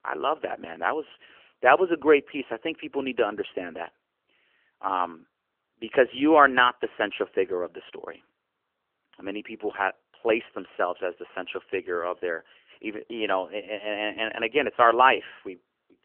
i love that man that was that was a great piece i think people need to understand that um, because you are not the central figure of the story Many people have placed themselves as the central figure of their even you know and, and, and, and again, it's our life we we